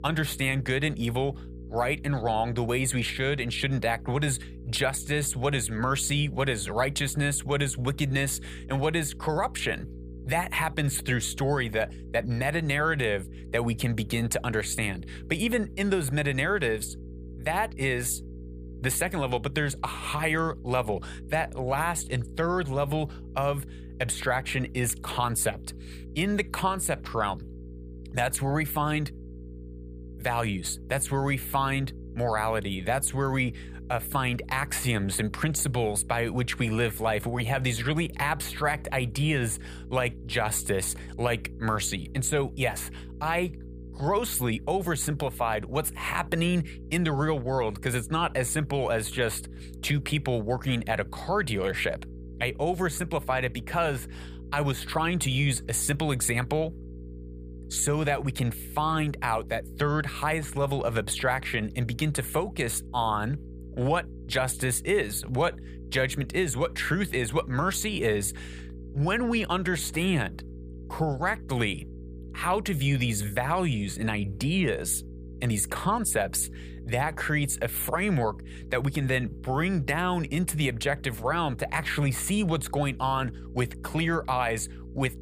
understand good and evil, right and wrong, the ways we should and shouldn't act. What is justice? What is mercy? What is righteousness? What is wickedness? And what is corruption? That happens through story that that meta narrative that we can begin to understand. But even in those meta narratives, that is the second level but there's a higher level that last and third level of abstraction is concept in the concept realm that's where we find values that's where we find morality that's where we uh, find axioms and principles by which we live life where we have these really abstract ideas like justice like mercy and so yes i Grossly oversimplified what's happening in the real world because it's not as simple as just two people working at a car dealership. I oversimplified it because I was trying to use a simple example so that we can find out that third highest level of abstraction and begin to focus on what justice is, what judgment is, what truth is, what mercy is. When we understand correctly, how to view these values and ideas and these concepts that creates a framework that we can then bring down into the objective realm to actually see what's going on with clear eyes